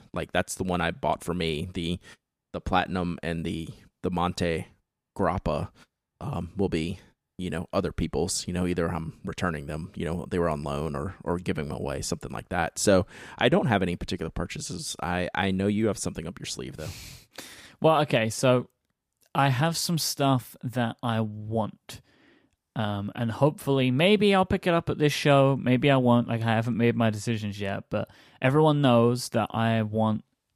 Like that's the one I bought for me. The, the platinum and the the Monte Grappa um, will be, you know, other people's. You know, either I'm returning them, you know, they were on loan or or giving them away, something like that. So I don't have any particular purchases. I I know you have something up your sleeve though. Well, okay, so I have some stuff that I want. Um, and hopefully, maybe I'll pick it up at this show. Maybe I won't. Like I haven't made my decisions yet. But everyone knows that I want